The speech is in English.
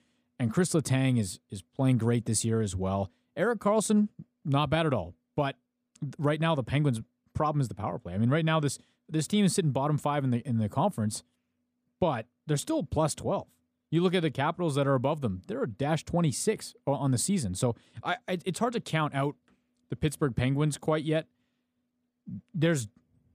and Chris Letang is is playing great this year as well. Eric Carlson, not bad at all. But right now the Penguins problem is the power play. I mean, right now this this team is sitting bottom five in the in the conference, but they're still plus twelve. You look at the Capitals that are above them, they're a dash twenty six on the season. So I, I it's hard to count out the Pittsburgh Penguins quite yet. There's